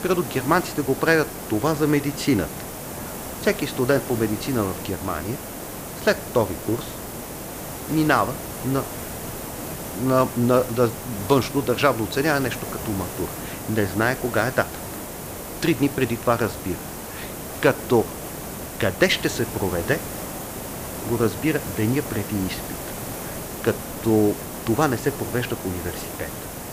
Предо германците го правят това за медицината. Всеки студент по медицина в Германия, след втори курс, минава на, на, на, на да външно държавно оценяване нещо като матур. Не знае кога е дата три дни преди това разбира. Като къде ще се проведе, го разбира деня преди изпит. Като това не се провежда в университет.